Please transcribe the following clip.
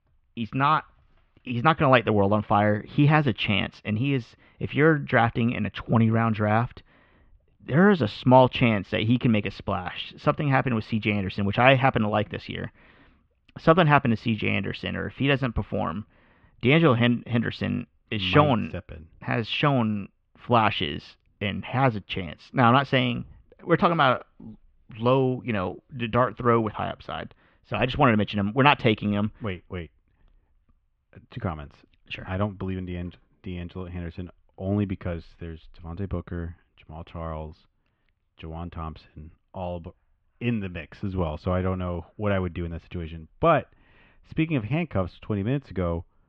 not. He's not going to light the world on fire. He has a chance, and he is. If you're drafting in a twenty round draft, there is a small chance that he can make a splash. Something happened with C.J. Anderson, which I happen to like this year. Something happened to C.J. Anderson, or if he doesn't perform, D'Angelo Hen- Henderson is Might shown has shown. Flashes and has a chance. Now, I'm not saying we're talking about a low, you know, the dart throw with high upside. So I just wanted to mention him. We're not taking him. Wait, wait. Two comments. Sure. I don't believe in D'Angelo Deang- Henderson only because there's Devontae Booker, Jamal Charles, Jawan Thompson, all in the mix as well. So I don't know what I would do in that situation. But speaking of handcuffs, 20 minutes ago,